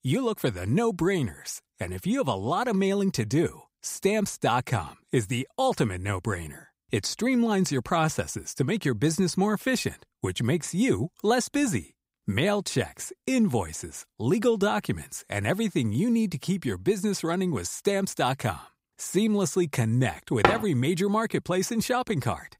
you look for the no-brainers. And if you have a lot of mailing to do, Stamps.com is the ultimate no brainer. It streamlines your processes to make your business more efficient, which makes you less busy. Mail checks, invoices, legal documents, and everything you need to keep your business running with Stamps.com. Seamlessly connect with every major marketplace and shopping cart.